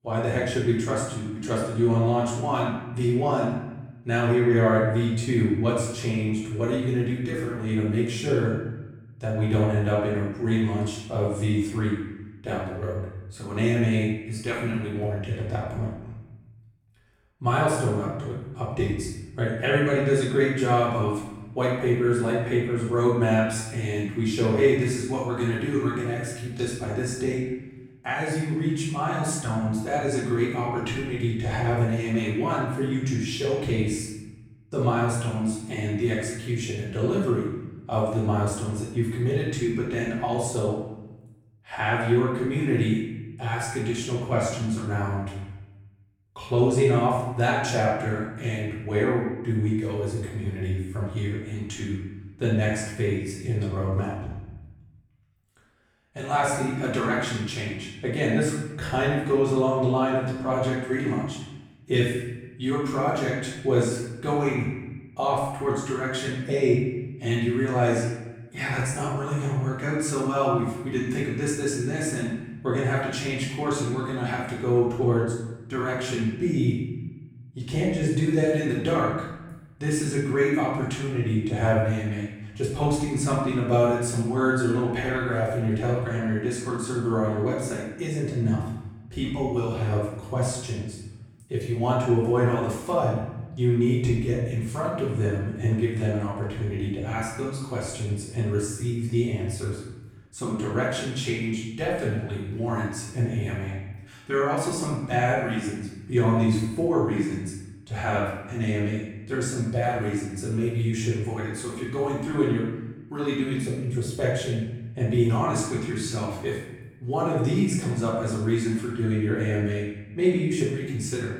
why the heck should we trust you? We trusted you on launch one, V1. Now here we are at V2. What's changed? What are you going to do differently to make sure that we don't end up in a relaunch of V3? Down the road. So, an AMA is definitely warranted at that point. Milestone up to updates, right? Everybody does a great job of white papers, light papers, roadmaps, and we show, hey, this is what we're going to do and we're going to execute this by this date. As you reach milestones, that is a great opportunity to have an AMA one for you to showcase the milestones and the execution and delivery of the milestones that you've committed to, but then also. Have your community ask additional questions around closing off that chapter and where do we go as a community from here into the next phase in the roadmap? And lastly, a direction change. Again, this kind of goes along the line of the project relaunch. If your project was going off towards direction A and you realize, yeah, that's not really going to work out. So well, we've we didn't think of this this and this and we're going to have to change course and we're going to have to go towards direction B. You can't just do that in the dark. This is a great opportunity to have an AMA. Just posting something about it, some words or a little paragraph in your Telegram or your Discord server or on your website isn't enough. People will have questions. If you want to avoid all the fud, you need to get in front of them and give them an opportunity to ask those questions and receive the answers. So, a direction change definitely warrants an AMA. There are also some bad reasons beyond these four reasons to have an AMA. There are some bad reasons, and maybe you should avoid it. So, if you're going through and you're really doing some introspection and being honest with yourself, if one of these comes up as a reason for doing your AMA, maybe you should reconsider.